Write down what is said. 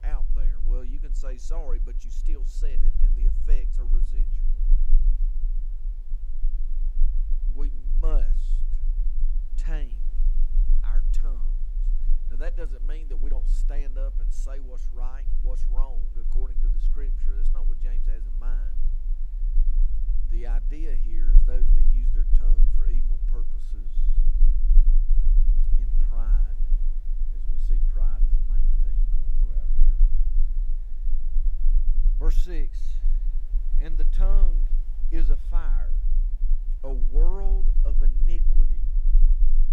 out there. Well, you can say sorry, but you still said it, and the effects are residual. We must tame our tongues. Now, that doesn't mean that we don't stand up and say what's right and what's wrong according to the scripture. That's not what James has in mind. The idea here is those that use their tongue for evil purposes. And pride, as we see pride as a main theme going throughout here. Verse 6 And the tongue is a fire, a world of iniquity.